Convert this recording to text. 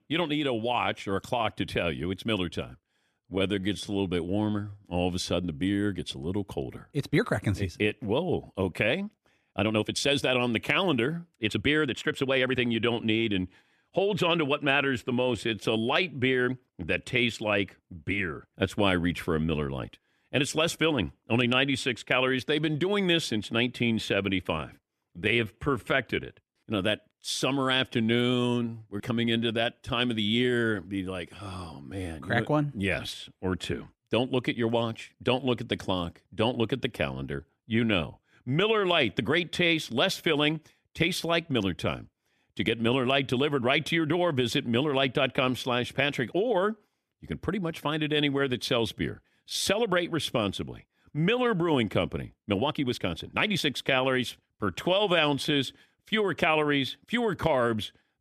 you don't need a watch or a clock to tell you. it's miller time. weather gets a little bit warmer. all of a sudden the beer gets a little colder. it's beer cracking season. it, it whoa, okay. i don't know if it says that on the calendar. it's a beer that strips away everything you don't need and holds on to what matters the most. it's a light beer that tastes like beer. that's why i reach for a miller light. and it's less filling. only 96 calories. they've been doing this since 1975. they have perfected it. You know that summer afternoon. We're coming into that time of the year. Be like, oh man, crack look, one, yes or two. Don't look at your watch. Don't look at the clock. Don't look at the calendar. You know Miller Light, the great taste, less filling, tastes like Miller time. To get Miller Light delivered right to your door, visit millerlight.com/patrick, or you can pretty much find it anywhere that sells beer. Celebrate responsibly. Miller Brewing Company, Milwaukee, Wisconsin. Ninety-six calories per twelve ounces. Fewer calories, fewer carbs,